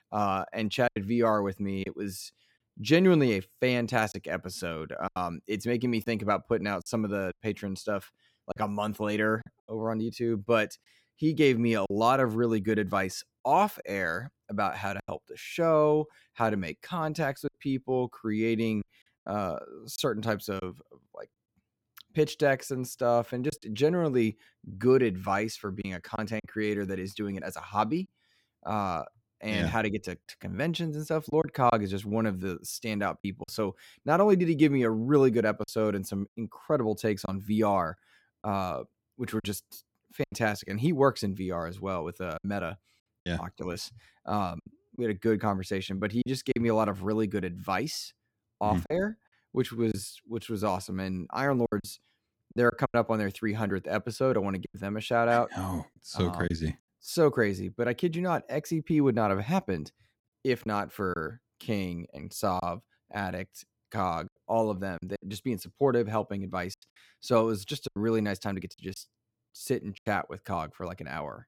uh, and chatted VR with me. It was genuinely a fantastic episode. Um, it's making me think about putting out some of the patron stuff like a month later over on YouTube. But he gave me a lot of really good advice off air about how to help the show, how to make contacts with people, creating uh, certain types of, of like. Pitch decks and stuff, and just generally good advice for being a content creator that is doing it as a hobby uh, and yeah. how to get to, to conventions and stuff. Lord Cog is just one of the standout people. So, not only did he give me a really good episode and some incredible takes on VR, uh, which were just fantastic, and he works in VR as well with a meta yeah. Oculus. Um, we had a good conversation, but he just gave me a lot of really good advice off mm. air. Which was which was awesome. And Iron Lords, they're coming up on their three hundredth episode. I want to give them a shout out. Oh, so um, crazy. So crazy. But I kid you not, X E P would not have happened if not for King and Sav, Addict, Cog, all of them. They're just being supportive, helping, advice. So it was just a really nice time to get to just sit and chat with Cog for like an hour.